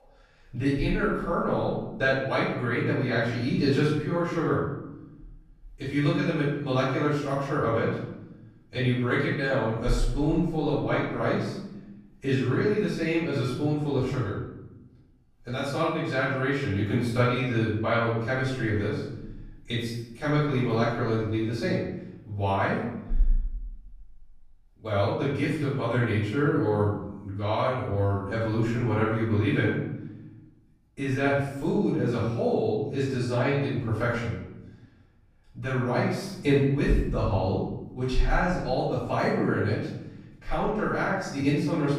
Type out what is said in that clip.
the inner kernel that white grain that we actually eat is just pure sugar if you look at the molecular structure of it and you break it down a spoonful of white rice is really the same as a spoonful of sugar and that's not an exaggeration you can study the biochemistry of this it's chemically molecularly the same why well the gift of mother nature or god or evolution whatever you believe in is that food as a whole is designed in perfection the rice in with the hull which has all the fiber in it Counteracts the insulin